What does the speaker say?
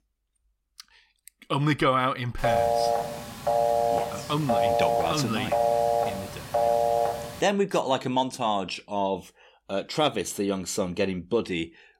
Only go out in pairs. Yes. And only. Dog only at night In the day, yeah then we've got like a montage of uh, travis the young son getting buddy